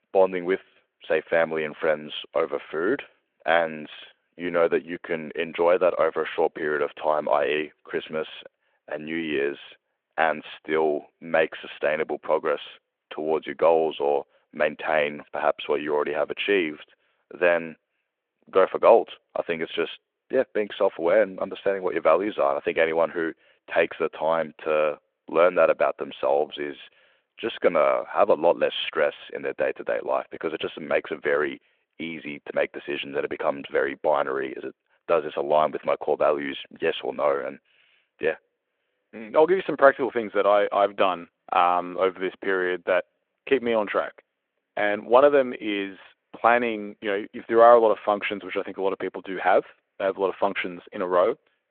bonding with say family and friends over food and you know that you can enjoy that over a short period of time i.e christmas and new year's and still make sustainable progress towards your goals or maintain perhaps what you already have achieved, then go for gold. I think it's just, yeah, being self aware and understanding what your values are. And I think anyone who takes the time to learn that about themselves is just gonna have a lot less stress in their day to day life because it just makes it very easy to make decisions and it becomes very binary Is it does this align with my core values, yes or no. And yeah. I'll give you some practical things that I, I've done um, over this period that keep me on track. And one of them is planning. You know, if there are a lot of functions, which I think a lot of people do have, they have a lot of functions in a row,